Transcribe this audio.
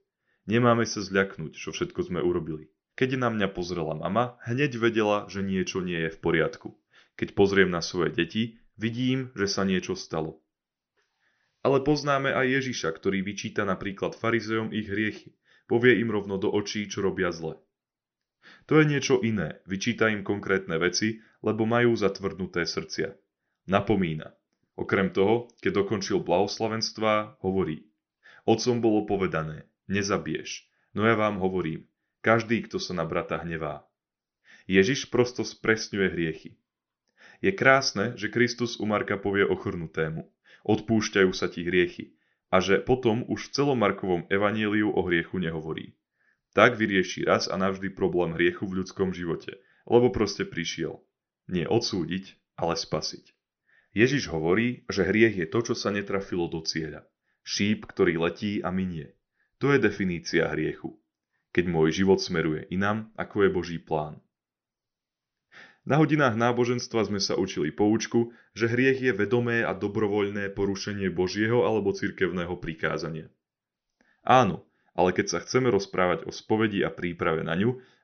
Nemáme sa zľaknúť, čo všetko sme urobili. Keď na mňa pozrela mama, hneď vedela, že niečo nie je v poriadku. Keď pozriem na svoje deti, vidím, že sa niečo stalo. Ale poznáme aj Ježiša, ktorý vyčíta napríklad farizejom ich hriechy povie im rovno do očí, čo robia zle. To je niečo iné, vyčíta im konkrétne veci, lebo majú zatvrdnuté srdcia. Napomína. Okrem toho, keď dokončil blahoslavenstvá, hovorí. Ocom bolo povedané, nezabieš. No ja vám hovorím, každý, kto sa na brata hnevá. Ježiš prosto spresňuje hriechy. Je krásne, že Kristus u Marka povie ochrnutému. Odpúšťajú sa ti hriechy. A že potom už v celomarkovom evaníliu o hriechu nehovorí. Tak vyrieši raz a navždy problém hriechu v ľudskom živote, lebo proste prišiel. Nie odsúdiť, ale spasiť. Ježiš hovorí, že hriech je to, čo sa netrafilo do cieľa. Šíp, ktorý letí a minie. To je definícia hriechu. Keď môj život smeruje inám, ako je Boží plán. Na hodinách náboženstva sme sa učili poučku, že hriech je vedomé a dobrovoľné porušenie božieho alebo cirkevného prikázania. Áno, ale keď sa chceme rozprávať o spovedi a príprave na ňu,